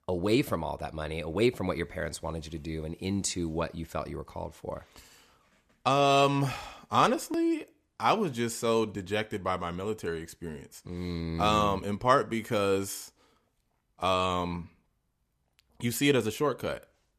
Away from all that money, away from what your parents wanted you to do and into what you felt you were called for? Um, honestly, I was just so dejected by my military experience. Mm. Um, in part because um you see it as a shortcut.